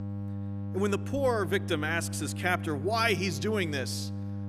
And when the poor victim asks his captor why he's doing this,